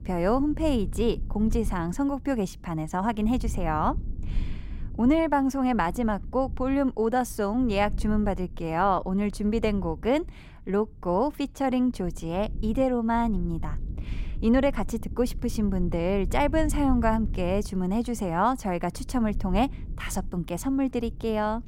홈페이지 공지사항 선곡표 게시판에서 확인해 주세요. 오늘 방송의 마지막 곡 볼륨 오더송 예약 주문받을게요. 오늘 준비된 곡은 로꼬 피처링 조지의 이대로만입니다. 이 노래 같이 듣고 싶으신 분들 짧은 사용과 함께 주문해 주세요. 저희가 추첨을 통해 다섯 분께 선물 드릴게요.